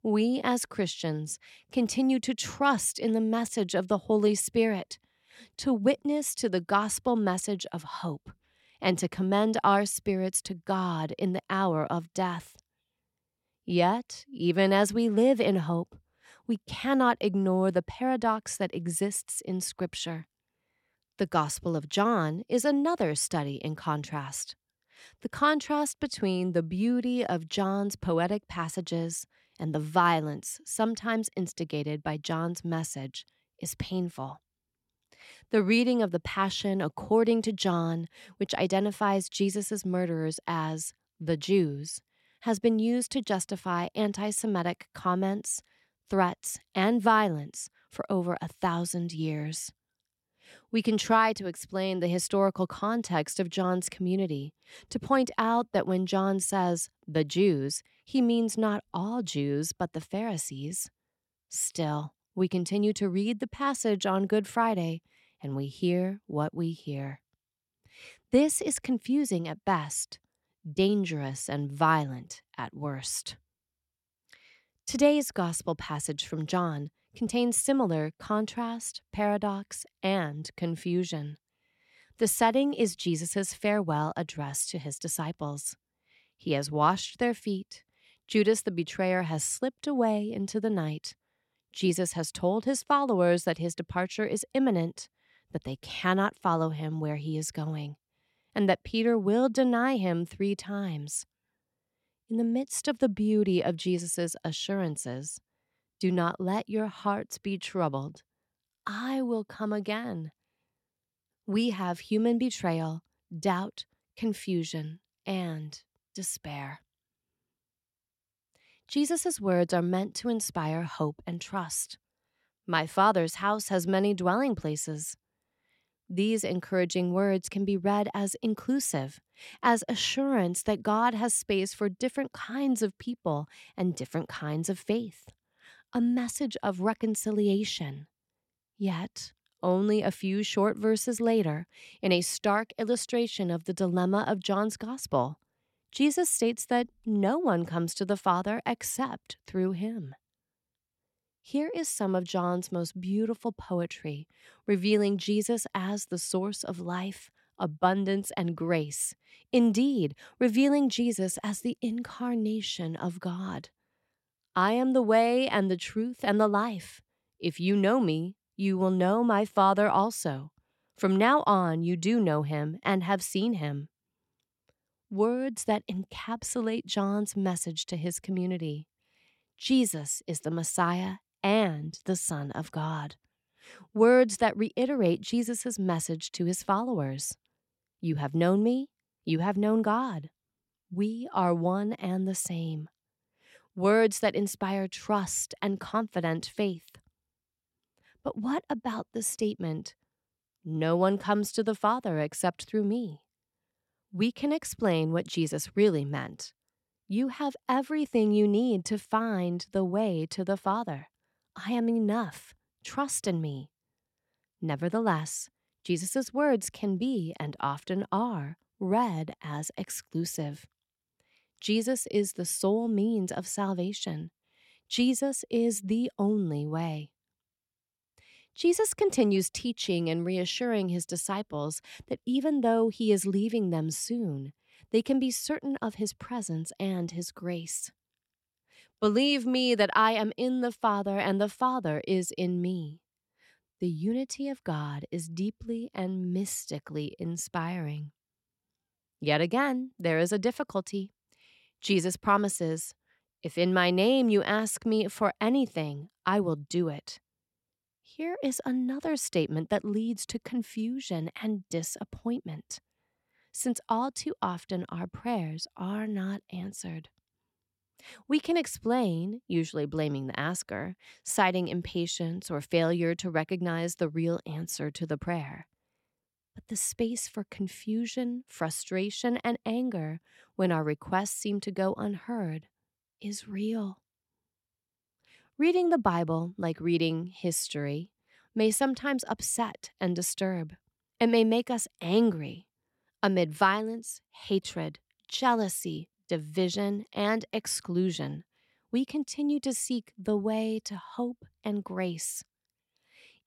we as Christians continue to trust in the message of the Holy Spirit. To witness to the gospel message of hope and to commend our spirits to God in the hour of death. Yet, even as we live in hope, we cannot ignore the paradox that exists in Scripture. The Gospel of John is another study in contrast. The contrast between the beauty of John's poetic passages and the violence sometimes instigated by John's message is painful. The reading of the Passion according to John, which identifies Jesus' murderers as the Jews, has been used to justify anti Semitic comments, threats, and violence for over a thousand years. We can try to explain the historical context of John's community, to point out that when John says the Jews, he means not all Jews but the Pharisees. Still, we continue to read the passage on Good Friday. And we hear what we hear. This is confusing at best, dangerous and violent at worst. Today's Gospel passage from John contains similar contrast, paradox, and confusion. The setting is Jesus' farewell address to his disciples. He has washed their feet, Judas the betrayer has slipped away into the night, Jesus has told his followers that his departure is imminent. That they cannot follow him where he is going, and that Peter will deny him three times. In the midst of the beauty of Jesus' assurances, do not let your hearts be troubled. I will come again. We have human betrayal, doubt, confusion, and despair. Jesus' words are meant to inspire hope and trust My Father's house has many dwelling places. These encouraging words can be read as inclusive, as assurance that God has space for different kinds of people and different kinds of faith, a message of reconciliation. Yet, only a few short verses later, in a stark illustration of the dilemma of John's Gospel, Jesus states that no one comes to the Father except through Him. Here is some of John's most beautiful poetry, revealing Jesus as the source of life, abundance, and grace, indeed, revealing Jesus as the incarnation of God. I am the way and the truth and the life. If you know me, you will know my Father also. From now on, you do know him and have seen him. Words that encapsulate John's message to his community Jesus is the Messiah. And the Son of God. Words that reiterate Jesus' message to his followers You have known me, you have known God, we are one and the same. Words that inspire trust and confident faith. But what about the statement No one comes to the Father except through me? We can explain what Jesus really meant You have everything you need to find the way to the Father. I am enough. Trust in me. Nevertheless, Jesus' words can be and often are read as exclusive. Jesus is the sole means of salvation. Jesus is the only way. Jesus continues teaching and reassuring his disciples that even though he is leaving them soon, they can be certain of his presence and his grace. Believe me that I am in the Father, and the Father is in me. The unity of God is deeply and mystically inspiring. Yet again, there is a difficulty. Jesus promises, If in my name you ask me for anything, I will do it. Here is another statement that leads to confusion and disappointment, since all too often our prayers are not answered we can explain, usually blaming the asker, citing impatience or failure to recognize the real answer to the prayer; but the space for confusion, frustration, and anger when our requests seem to go unheard is real. reading the bible like reading history may sometimes upset and disturb, and may make us angry, amid violence, hatred, jealousy. Division and exclusion, we continue to seek the way to hope and grace.